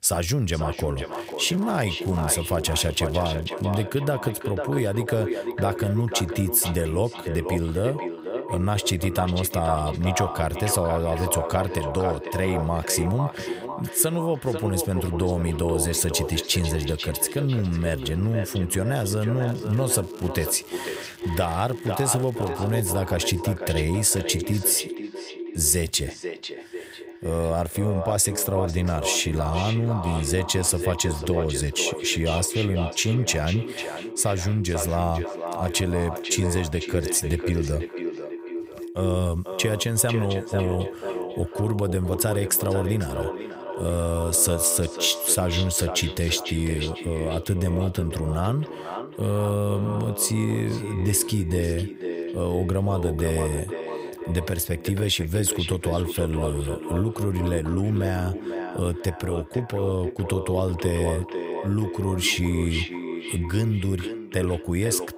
să ajungem acolo. Și n-ai cum să faci așa ceva decât dacă îți propui, adică dacă nu citiți deloc, de pildă, n-aș citit anul ăsta nicio carte sau aveți o carte, două, trei maximum, să nu vă propuneți pentru 2020 să citiți 50 de cărți, că nu merge, nu funcționează, nu, o n-o să puteți. Dar puteți să vă propuneți, dacă aș citi 3, să citiți 10. Ar fi un pas extraordinar, și la anul din 10 să faceți 20, și astfel, în 5 ani, să ajungeți la acele 50 de cărți, de pildă. Ceea ce înseamnă o, o curbă de învățare extraordinară. Să, să, să ajungi să citești atât de mult într-un an, îți deschide o grămadă de de perspective și vezi cu totul altfel lucrurile, lumea te preocupă cu totul alte lucruri și gânduri te locuiesc